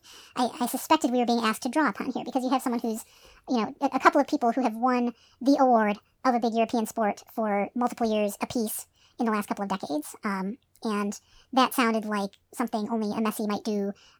I I suspected we were being asked to draw upon here because you have someone who's you know, a, a couple of people who have won the award of a big European sport for multiple years apiece in the last couple of decades. Um, and that sounded like something only a Messi might do.